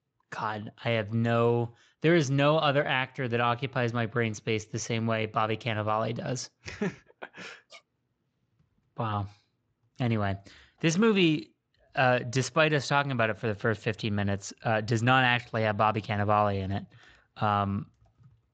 God, I have no. There is no other actor that occupies my brain space the same way Bobby Cannavale does. wow. Anyway, this movie, uh, despite us talking about it for the first 15 minutes, uh, does not actually have Bobby Cannavale in it. Um,